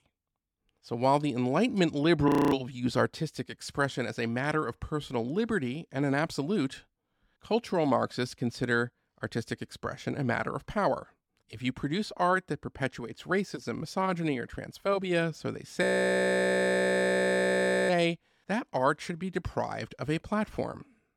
So, while the Enlightenment liberal views artistic expression as a matter of personal liberty and an absolute, cultural Marxists consider artistic expression a matter of power. If you produce art that perpetuates racism, misogyny, or transphobia, so they say, that art should be deprived of a platform.